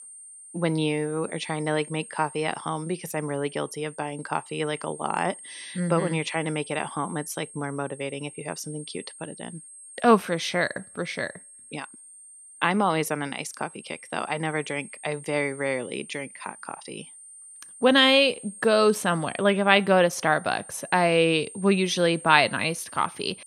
when you are trying to like make coffee at home, because I'm really guilty of buying coffee like a lot. Mm-hmm. But when you're trying to make it at home, it's like more motivating if you have something cute to put it in. Oh, for sure. For sure. Yeah. I'm always on an iced coffee kick though. I never drink, I very rarely drink hot coffee. When I go somewhere, like if I go to Starbucks, I will usually buy an iced coffee.